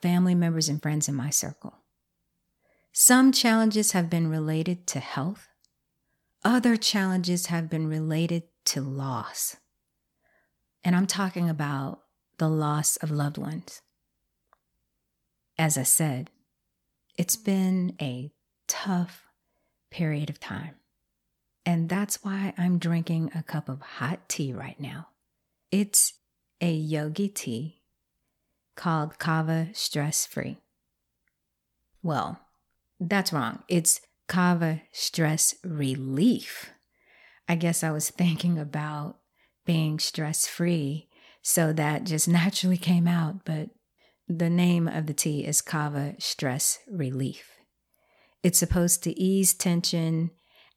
family members and friends in my circle. Some challenges have been related to health. Other challenges have been related to loss. And I'm talking about the loss of loved ones. As I said, it's been a tough period of time. And that's why I'm drinking a cup of hot tea right now. It's a Yogi tea called Kava Stress Free. Well, that's wrong. It's Kava Stress Relief. I guess I was thinking about being stress free, so that just naturally came out. But the name of the tea is Kava Stress Relief. It's supposed to ease tension